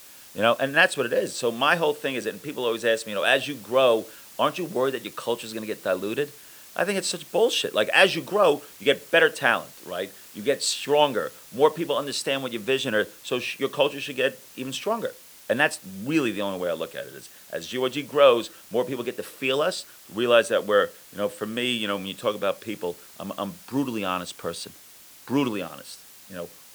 you know and that's what it is so my whole thing is that, and people always ask me you know as you grow aren't you worried that your culture is going to get diluted i think it's such bullshit like as you grow you get better talent right you get stronger more people understand what your vision is so sh- your culture should get even stronger and that's really the only way i look at it is as gog grows more people get to feel us to realize that we're you know for me you know when you talk about people i'm a brutally honest person brutally honest you know